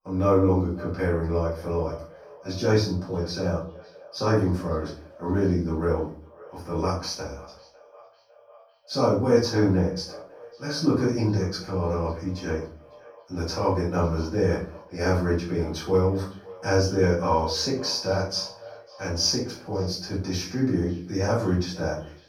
i'm no longer comparing like for like. as jason points out, saving throws are really the realm of the luck stat. so where to next? let's look at index card rpg and the target numbers there. the average being 12, as there are 6 stats and 6 points to distribute, the average stat